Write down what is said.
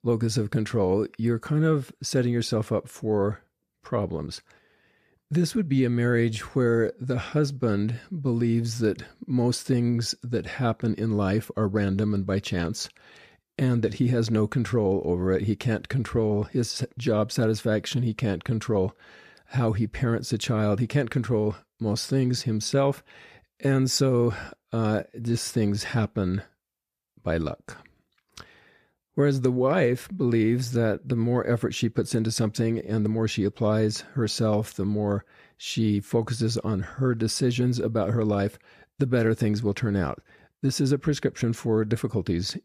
locus of control, you're kind of setting yourself up for problems. This would be a marriage where the husband believes that most things that happen in life are random and by chance, and that he has no control over it. He can't control his job satisfaction. He can't control how he parents a child. He can't control most things himself. And so, uh, these things happen by luck. Whereas the wife believes that the more effort she puts into something and the more she applies herself, the more she focuses on her decisions about her life, the better things will turn out. This is a prescription for difficulties